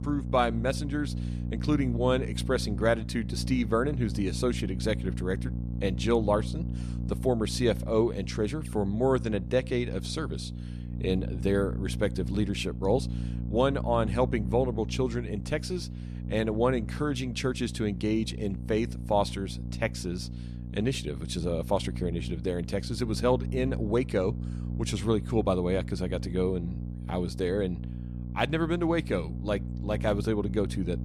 by messengers, including one expressing gratitude to Steve Vernon, who's the associate executive director, and Jill Larson, the former CFO and treasurer, for more than a decade of service in their respective leadership roles. One on helping vulnerable children in Texas, and one encouraging churches to engage in Faith Fosters Texas initiative, which is a foster care initiative there in Texas. It was held in Waco, which was really cool, by the way, because I got to go and I was there and I'd never been to Waco like like I was able to go to that,